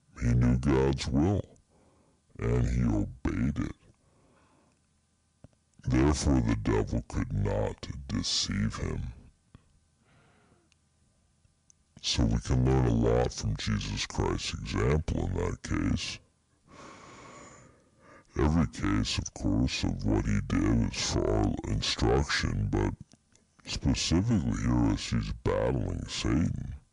he knew God's will. And he obeyed it. Therefore, the devil could not deceive him. So, we can learn a lot from Jesus Christ's example in that case. Every case, of course, of what he did is for our instruction, but specifically, here is he's battling Satan.